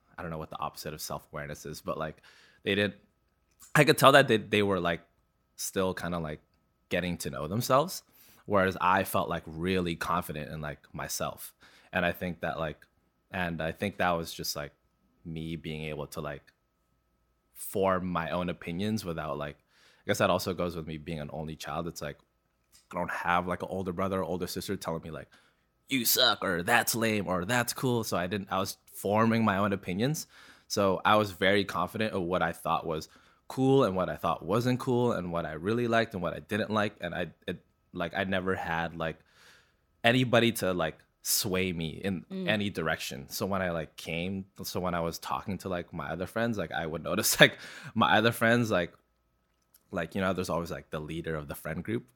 I don't know what the opposite of self-awareness is, but like they did I could tell that they they were like still kind of like getting to know themselves. Whereas I felt like really confident in like myself. And I think that like and I think that was just like me being able to like form my own opinions without like I guess that also goes with me being an only child. It's like I don't have like an older brother or older sister telling me, like, you suck, or that's lame, or that's cool. So I didn't, I was forming my own opinions. So I was very confident of what I thought was cool and what I thought wasn't cool, and what I really liked and what I didn't like. And I, it, like, I never had like anybody to like sway me in mm. any direction. So when I like came, so when I was talking to like my other friends, like, I would notice like my other friends, like, like you know, there's always like the leader of the friend group.